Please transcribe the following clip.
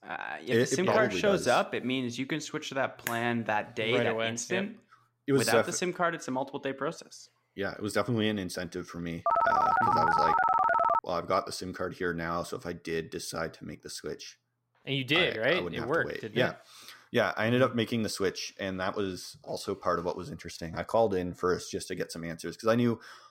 Uh, if it, the sim card does. shows up, it means you can switch to that plan that day, right that away. instant. Yep. It was without def- the sim card. It's a multiple day process. Yeah, it was definitely an incentive for me because uh, mm-hmm. I was like, "Well, I've got the sim card here now, so if I did decide to make the switch, and you did, I, right? I it worked. Didn't yeah, it? yeah. I ended up making the switch, and that was also part of what was interesting. I called in first just to get some answers because I knew,